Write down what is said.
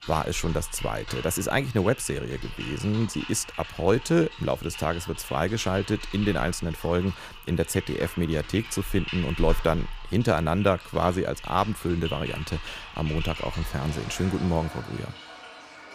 war es schon das zweite. Das ist eigentlich eine Webserie gewesen. Sie ist ab heute. Laufe des Tages wird es freigeschaltet, in den einzelnen Folgen in der ZDF-Mediathek zu finden und läuft dann hintereinander quasi als abendfüllende Variante am Montag auch im Fernsehen. Schönen guten Morgen, Frau Gruja.